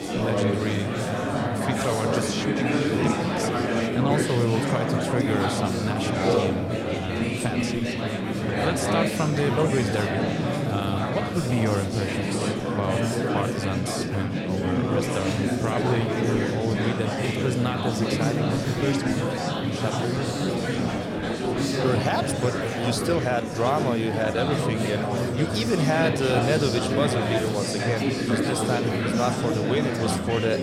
legendary free throw or just shooting uh, techniques, and also we will try to trigger some national team uh, fans. But let's start from the Belgrade derby. Uh, what would be your impressions about Partizan's win over Red Star? And probably you will all agree that it was not as exciting as the first one in Star Karina. Perhaps, but you still had drama. You had everything, and you even had uh, Nedović buzzer beater once again. Just this time, it was not for the win. It was for the